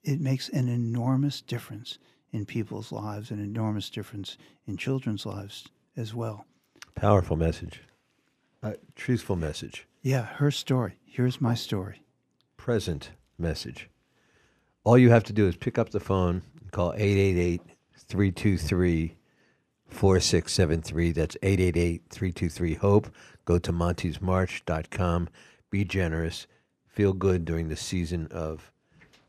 it makes an enormous difference in people's lives, an enormous difference in children's lives as well powerful message a uh, truthful message yeah her story here's my story present message all you have to do is pick up the phone and call 888 323 4673 that's 888 323 hope go to montysmarch.com be generous feel good during the season of